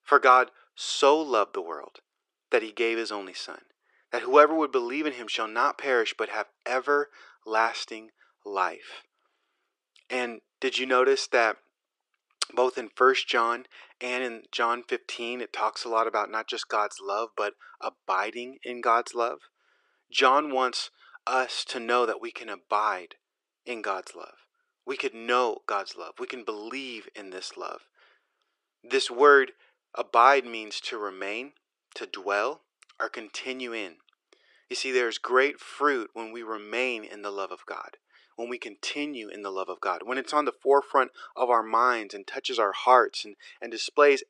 For God so loved the world that he gave his only son that whoever would believe in him shall not perish but have everlasting life and did you notice that both in first john and in john 15 it talks a lot about not just god's love but abiding in god's love john wants us to know that we can abide in god's love we could know god's love we can believe in this love this word. Abide means to remain, to dwell, or continue in. You see, there's great fruit when we remain in the love of God, when we continue in the love of God, when it's on the forefront of our minds and touches our hearts and, and displays